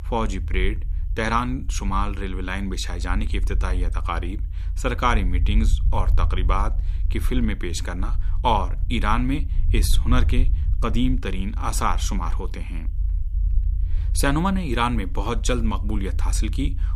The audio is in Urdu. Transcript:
فوجی پریڈ تہران شمال ریلوے لائن بچھائے جانے کی افتتاحی تقاریب سرکاری میٹنگز اور تقریبات کی فلمیں پیش کرنا اور ایران میں اس ہنر کے قدیم ترین آثار شمار ہوتے ہیں سینما نے ایران میں بہت جلد مقبولیت حاصل